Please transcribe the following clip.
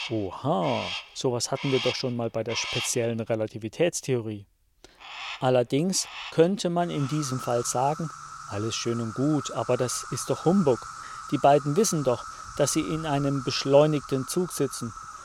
Oha, sowas hatten wir doch schon mal bei der speziellen Relativitätstheorie. Allerdings könnte man in diesem Fall sagen, alles schön und gut, aber das ist doch Humbug. Die beiden wissen doch, dass sie in einem beschleunigten Zug sitzen.